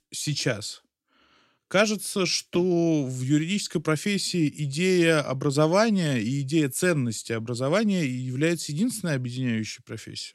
сейчас, кажется, что в юридической профессии идея образования и идея ценности образования является единственной объединяющей